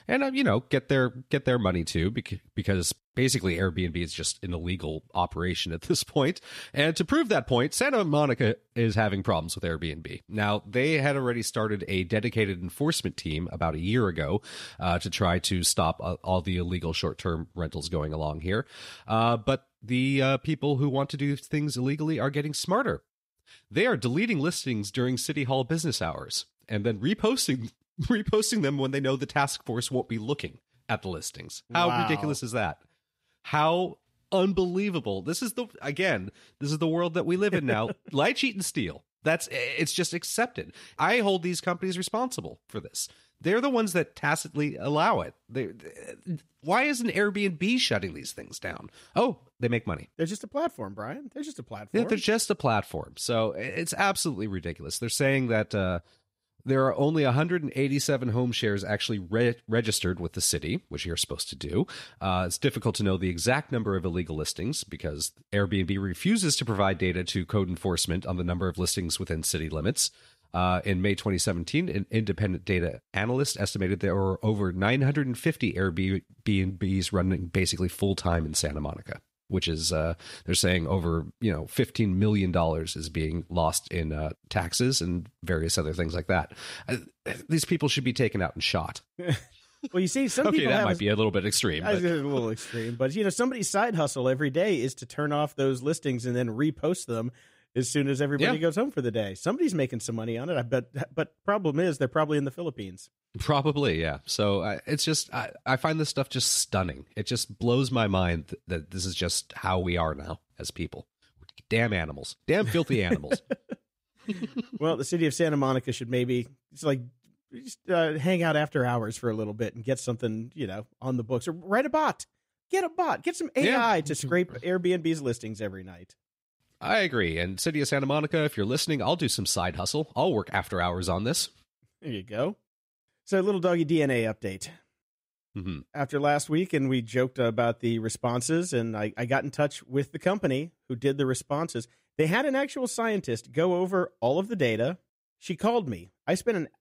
and uh, you know get their get their money too because Basically, Airbnb is just an illegal operation at this point. And to prove that point, Santa Monica is having problems with Airbnb. Now, they had already started a dedicated enforcement team about a year ago uh, to try to stop uh, all the illegal short term rentals going along here. Uh, but the uh, people who want to do things illegally are getting smarter. They are deleting listings during city hall business hours and then reposting, reposting them when they know the task force won't be looking at the listings. How wow. ridiculous is that? how unbelievable this is the again this is the world that we live in now Light, cheat and steal that's it's just accepted i hold these companies responsible for this they're the ones that tacitly allow it they, they, why isn't airbnb shutting these things down oh they make money they're just a platform brian they're just a platform yeah, they're just a platform so it's absolutely ridiculous they're saying that uh, there are only 187 home shares actually re- registered with the city, which you're supposed to do. Uh, it's difficult to know the exact number of illegal listings because Airbnb refuses to provide data to code enforcement on the number of listings within city limits. Uh, in May 2017, an independent data analyst estimated there were over 950 Airbnbs running basically full time in Santa Monica. Which is uh, they're saying over you know fifteen million dollars is being lost in uh, taxes and various other things like that. I, these people should be taken out and shot. well, you see, some okay, people that have might a, be a little bit extreme. A little extreme, but you know, somebody's side hustle every day is to turn off those listings and then repost them. As soon as everybody yeah. goes home for the day, somebody's making some money on it. I bet. But problem is, they're probably in the Philippines. Probably, yeah. So uh, it's just—I I find this stuff just stunning. It just blows my mind that this is just how we are now as people. Damn animals. Damn filthy animals. well, the city of Santa Monica should maybe it's like uh, hang out after hours for a little bit and get something, you know, on the books or write a bot, get a bot, get some AI yeah. to scrape Airbnb's listings every night. I agree. And City of Santa Monica, if you're listening, I'll do some side hustle. I'll work after hours on this. There you go. So, a little doggy DNA update. Mm-hmm. After last week, and we joked about the responses, and I, I got in touch with the company who did the responses. They had an actual scientist go over all of the data. She called me. I spent an,